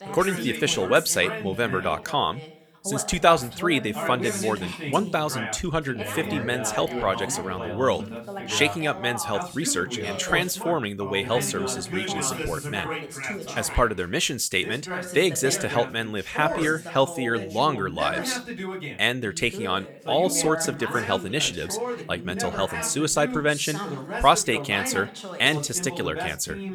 According to the official website, Movember.com, since 2003, they've funded more than 1250 men's health projects around the world, shaking up men's health research and transforming the way health services reach and support men. As part of their mission statement, they exist to help men live happier, healthier, longer lives, and they're taking on all sorts of different health initiatives like mental health and suicide prevention, prostate cancer, and testicular cancer.